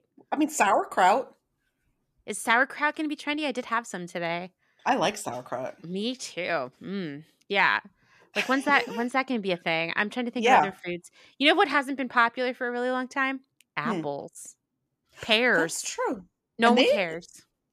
i mean sauerkraut is sauerkraut going to be trendy i did have some today i like sauerkraut me too mm, yeah like when's that when's that gonna be a thing? I'm trying to think of other foods. You know what hasn't been popular for a really long time? Apples, mm. pears. That's true. No and one they, cares.